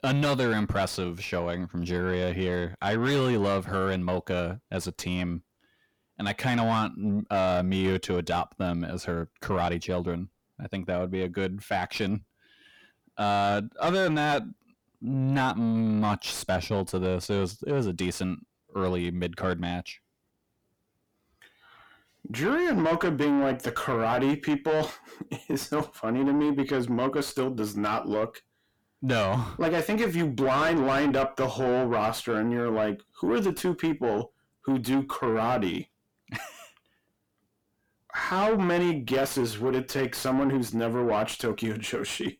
another impressive showing from Juria here. I really love her and Mocha as a team, and I kind of want uh, Miu to adopt them as her karate children. I think that would be a good faction. Uh, other than that, not much special to this. it was It was a decent early mid card match. Jury and Mocha being like the karate people is so funny to me because Mocha still does not look no. like I think if you blind lined up the whole roster and you're like, "Who are the two people who do karate?" How many guesses would it take someone who's never watched Tokyo Joshi